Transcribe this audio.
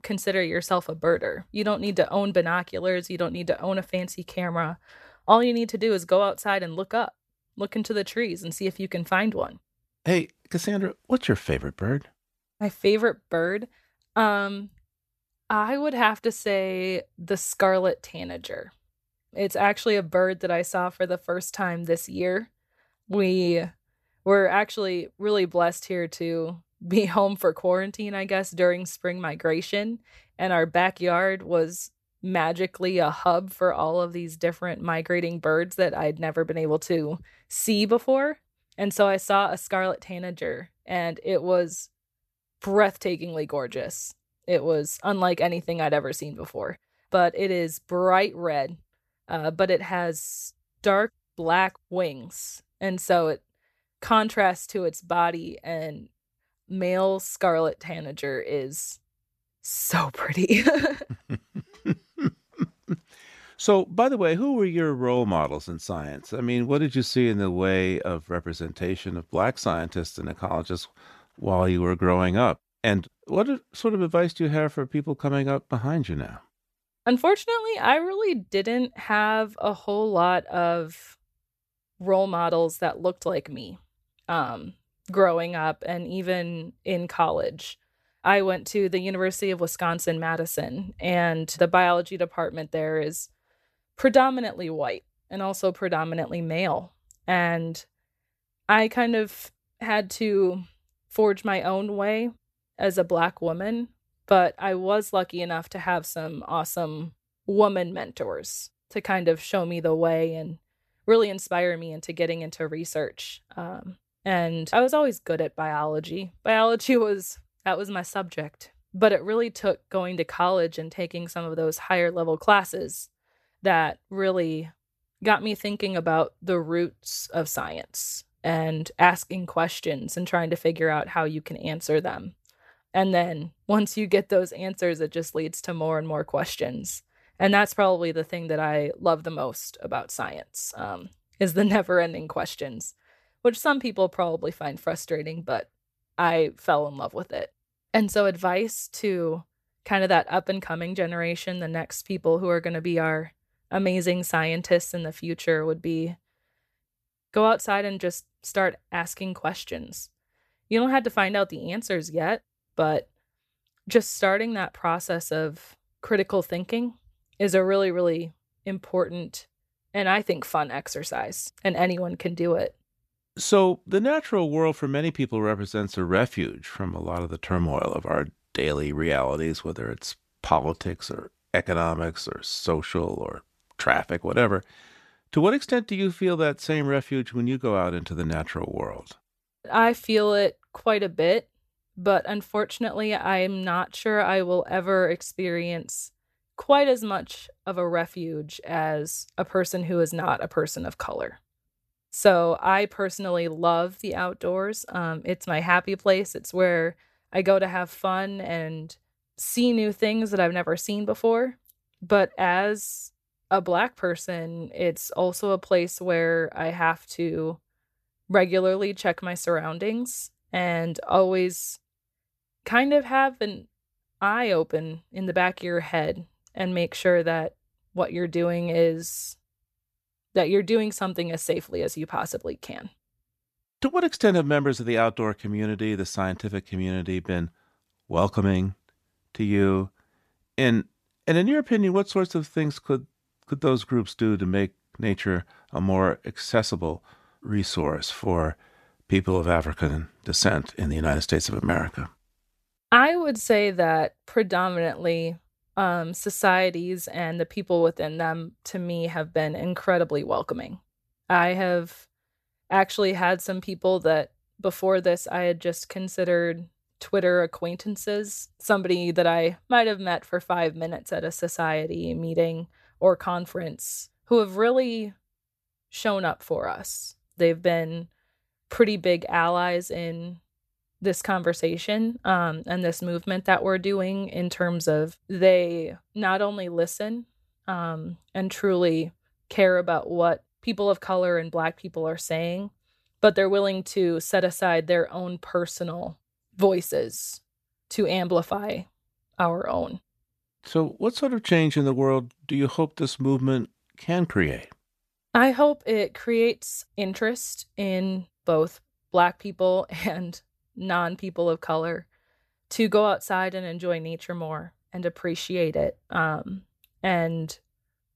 consider yourself a birder you don't need to own binoculars you don't need to own a fancy camera all you need to do is go outside and look up look into the trees and see if you can find one hey cassandra what's your favorite bird my favorite bird um I would have to say the scarlet tanager. It's actually a bird that I saw for the first time this year. We were actually really blessed here to be home for quarantine, I guess, during spring migration. And our backyard was magically a hub for all of these different migrating birds that I'd never been able to see before. And so I saw a scarlet tanager, and it was breathtakingly gorgeous. It was unlike anything I'd ever seen before, but it is bright red, uh, but it has dark black wings. And so it contrasts to its body, and male scarlet tanager is so pretty. so, by the way, who were your role models in science? I mean, what did you see in the way of representation of black scientists and ecologists while you were growing up? And what sort of advice do you have for people coming up behind you now? Unfortunately, I really didn't have a whole lot of role models that looked like me um, growing up and even in college. I went to the University of Wisconsin Madison, and the biology department there is predominantly white and also predominantly male. And I kind of had to forge my own way as a black woman but i was lucky enough to have some awesome woman mentors to kind of show me the way and really inspire me into getting into research um, and i was always good at biology biology was that was my subject but it really took going to college and taking some of those higher level classes that really got me thinking about the roots of science and asking questions and trying to figure out how you can answer them and then once you get those answers it just leads to more and more questions and that's probably the thing that i love the most about science um, is the never ending questions which some people probably find frustrating but i fell in love with it and so advice to kind of that up and coming generation the next people who are going to be our amazing scientists in the future would be go outside and just start asking questions you don't have to find out the answers yet but just starting that process of critical thinking is a really, really important and I think fun exercise, and anyone can do it. So, the natural world for many people represents a refuge from a lot of the turmoil of our daily realities, whether it's politics or economics or social or traffic, whatever. To what extent do you feel that same refuge when you go out into the natural world? I feel it quite a bit. But unfortunately, I'm not sure I will ever experience quite as much of a refuge as a person who is not a person of color. So I personally love the outdoors. Um, it's my happy place. It's where I go to have fun and see new things that I've never seen before. But as a Black person, it's also a place where I have to regularly check my surroundings and always. Kind of have an eye open in the back of your head and make sure that what you're doing is that you're doing something as safely as you possibly can to what extent have members of the outdoor community, the scientific community been welcoming to you in and, and in your opinion, what sorts of things could could those groups do to make nature a more accessible resource for people of African descent in the United States of America? I would say that predominantly um, societies and the people within them to me have been incredibly welcoming. I have actually had some people that before this I had just considered Twitter acquaintances, somebody that I might have met for five minutes at a society meeting or conference who have really shown up for us. They've been pretty big allies in. This conversation um, and this movement that we're doing, in terms of they not only listen um, and truly care about what people of color and black people are saying, but they're willing to set aside their own personal voices to amplify our own. So, what sort of change in the world do you hope this movement can create? I hope it creates interest in both black people and. Non people of color to go outside and enjoy nature more and appreciate it um, and